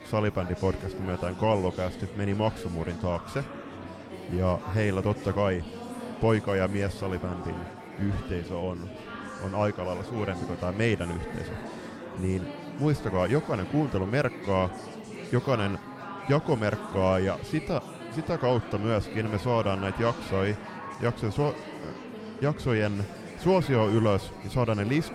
salibändipodcast nimeltään nyt meni maksumuurin taakse, ja heillä totta kai poika- ja mies salibändin yhteisö on, on aika lailla suurempi kuin tämä meidän yhteisö, niin muistakaa, jokainen kuuntelu merkkaa, jokainen Jakomerkkaa ja sitä, sitä kautta myöskin me saadaan näitä jaksoja, jaksojen suosio ylös ja saadaan ne